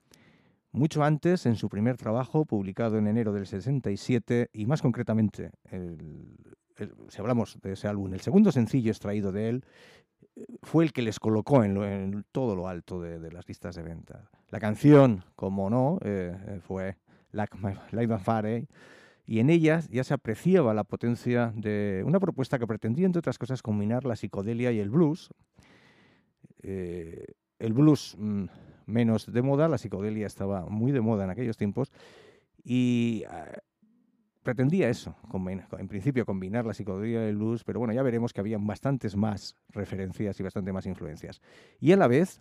Mucho antes, en su primer trabajo, publicado en enero del 67, y más concretamente, el, el, si hablamos de ese álbum, el segundo sencillo extraído de él fue el que les colocó en, lo, en todo lo alto de, de las listas de ventas. La canción, como no, eh, fue Like My, light my fire", y en ella ya se apreciaba la potencia de una propuesta que pretendía, entre otras cosas, combinar la psicodelia y el blues. Eh, el blues menos de moda, la psicodelia estaba muy de moda en aquellos tiempos y pretendía eso, en principio combinar la psicodelia y el blues, pero bueno, ya veremos que había bastantes más referencias y bastantes más influencias. Y a la vez